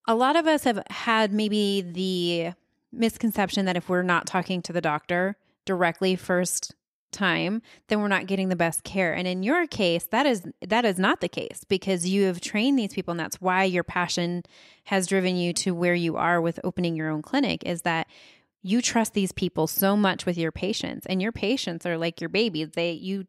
a lot of us have had maybe the misconception that if we're not talking to the doctor directly first time then we're not getting the best care and in your case that is that is not the case because you have trained these people and that's why your passion has driven you to where you are with opening your own clinic is that you trust these people so much with your patients and your patients are like your babies they you